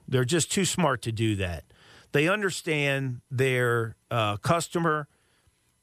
They're just too smart to do that. They understand their uh, customer.